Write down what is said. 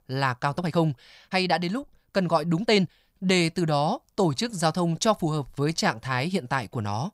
là cao tốc hay không? Hay đã đến lúc cần gọi đúng tên để từ đó tổ chức giao thông cho phù hợp với trạng thái hiện tại của nó?